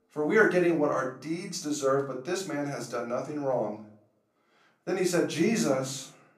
For we are getting what our deeds deserve, but this man has done nothing wrong. Then he said, Jesus,